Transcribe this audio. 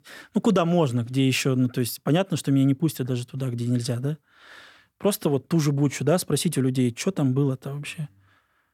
Ну, куда можно, где еще. Ну, то есть, понятно, что меня не пустят даже туда, где нельзя, да? Просто вот ту же бучу, да, спросить у людей, что там было-то вообще.